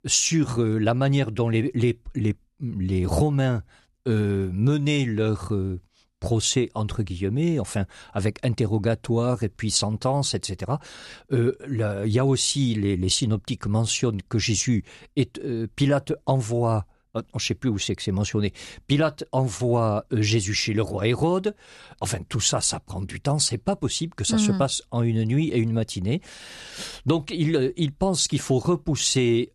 sur euh, la manière dont les, les, les, les Romains euh, menaient leur euh, procès entre guillemets, enfin avec interrogatoire et puis sentence, etc. Il euh, y a aussi les, les synoptiques mentionnent que Jésus est, euh, Pilate envoie on ne sait plus où c'est que c'est mentionné. Pilate envoie Jésus chez le roi Hérode. Enfin, tout ça, ça prend du temps. C'est pas possible que ça mm-hmm. se passe en une nuit et une matinée. Donc, il, il pense qu'il faut repousser